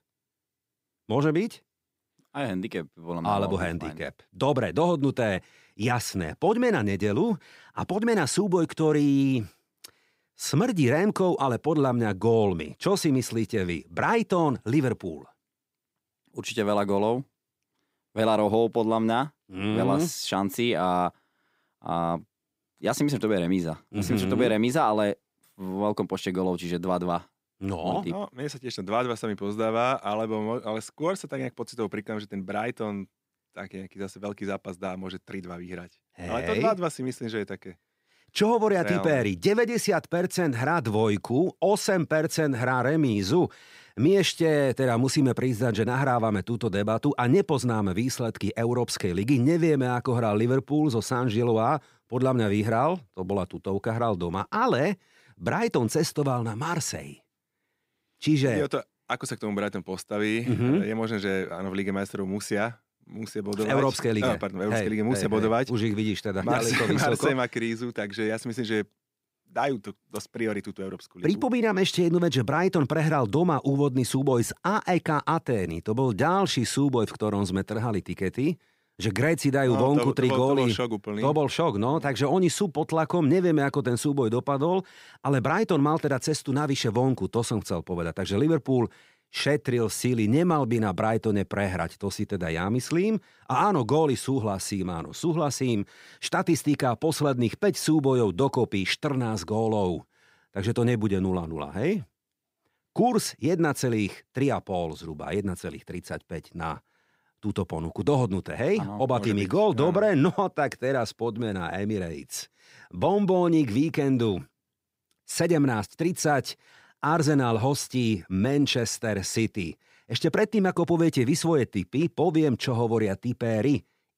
Môže byť? Aj handicap. Volám Alebo volám handicap. Fine. Dobre, dohodnuté, jasné. Poďme na nedelu a poďme na súboj, ktorý Smrdí Remkov, ale podľa mňa gólmi. Čo si myslíte vy? Brighton, Liverpool. Určite veľa golov. Veľa rohov podľa mňa. Mm. Veľa šanci. A, a ja si myslím, že to bude remíza. Mm-hmm. Ja si myslím, že to bude remíza, ale v veľkom počte golov, čiže 2-2. No, no, no mne sa tiež na 2-2 sa mi pozdáva, alebo, ale skôr sa tak nejak pocitov pripomína, že ten Brighton taký nejaký zase veľký zápas dá a môže 3-2 vyhrať. Hey. Ale to 2-2 si myslím, že je také. Čo hovoria Reálne. tí peri? 90% hrá dvojku, 8% hrá remízu. My ešte teda musíme priznať, že nahrávame túto debatu a nepoznáme výsledky Európskej ligy. Nevieme, ako hral Liverpool zo San Podľa mňa vyhral, to bola tutovka, hral doma. Ale Brighton cestoval na Marseille. Čiže... Je to, ako sa k tomu Brighton postaví? Mm-hmm. Je možné, že áno, v lige majstrov musia musia bodovať. Európskej lige, no, Európske lige musia bodovať. Hej, už ich vidíš teda. Más, más, más más má krízu, takže ja si myslím, že dajú to dosť prioritu tú európsku Pripomínam ešte jednu vec, že Brighton prehral doma úvodný súboj z AEK Atény. To bol ďalší súboj, v ktorom sme trhali tikety. Že Gréci dajú no, vonku tri góly. To bol šok úplný. To bol šok. No? Takže oni sú pod tlakom, nevieme ako ten súboj dopadol, ale Brighton mal teda cestu navyše vonku, to som chcel povedať. Takže Liverpool šetril síly, nemal by na Brightone prehrať, to si teda ja myslím. A áno, góly súhlasím, áno, súhlasím. Štatistika posledných 5 súbojov dokopy 14 gólov, takže to nebude 0-0, hej? Kurs 1,35 zhruba, 1,35 na túto ponuku. Dohodnuté, hej? Ano, Oba tími gól, ne? dobre, no tak teraz poďme na Emirates. Bombónik víkendu, 17:30. Arsenal hostí Manchester City. Ešte predtým, ako poviete vy svoje typy, poviem, čo hovoria typéry.